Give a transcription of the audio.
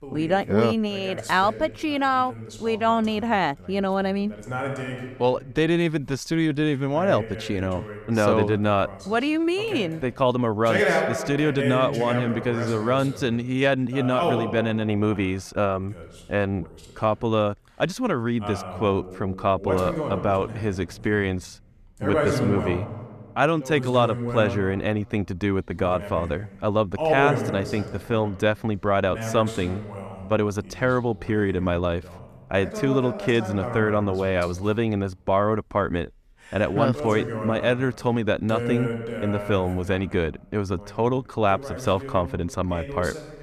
we don't yeah. we need al pacino we don't need her you know what i mean well they didn't even the studio didn't even want al pacino no so they did not what do you mean they called him a runt the studio did not want him because he's a runt and he hadn't he had not really been in any movies um and coppola I just want to read this quote from Coppola about his experience with this movie. I don't take a lot of pleasure in anything to do with The Godfather. I love the cast, and I think the film definitely brought out something, but it was a terrible period in my life. I had two little kids and a third on the way. I was living in this borrowed apartment, and at one point, my editor told me that nothing in the film was any good. It was a total collapse of self confidence on my part,